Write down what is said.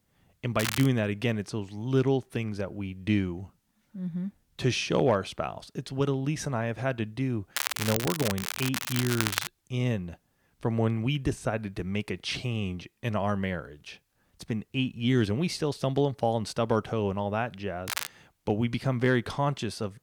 And by doing that again, it's those little things that we do Mm-hmm. To show our spouse, it's what Elisa and I have had to do. You know, we're going eight years in from when we decided to make a change in our marriage. It's been eight years, and we still stumble and fall and stub our toe and all that jazz. But we become very conscious of